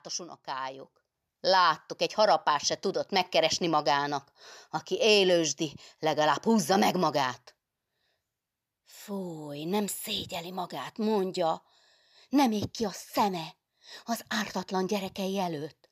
unokájuk láttuk, egy harapás se tudott megkeresni magának. Aki élősdi, legalább húzza meg magát. Fúj, nem szégyeli magát, mondja. Nem ég ki a szeme az ártatlan gyerekei előtt.